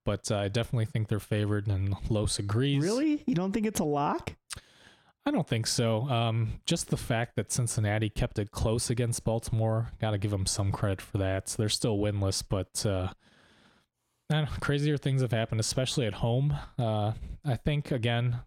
but uh, I definitely think they're favored, and Los agrees. Really, you don't think it's a lock? I don't think so. Um, just the fact that Cincinnati kept it close against Baltimore, got to give them some credit for that. They're still winless, but uh, I don't know, crazier things have happened, especially at home. Uh, I think again,